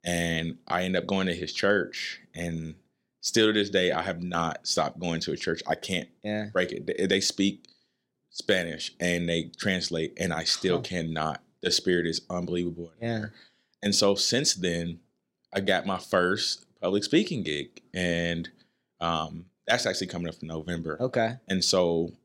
and i end up going to his church and still to this day i have not stopped going to a church i can't yeah. break it they speak spanish and they translate and i still cannot the spirit is unbelievable anymore. yeah and so since then i got my first public speaking gig and um that's actually coming up in november okay and so